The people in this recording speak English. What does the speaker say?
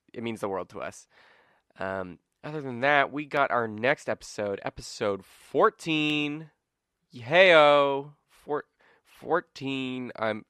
it means the world to us um, other than that we got our next episode episode 14 Heyo, Four- fourteen. I'm